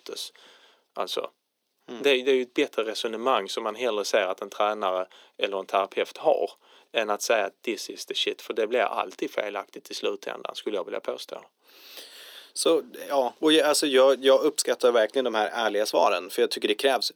Alltså, mm. det, det är ju ett bättre resonemang som man hellre ser att en tränare eller en terapeut har, än att säga att this is the shit, för det blir alltid felaktigt i slutändan, skulle jag vilja påstå. Så, ja, och jag, alltså jag, jag uppskattar verkligen de här ärliga svaren. För jag tycker det krävs